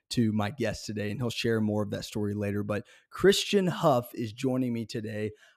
to my guest today, and he'll share more of that story later. But Christian Huff is joining me today.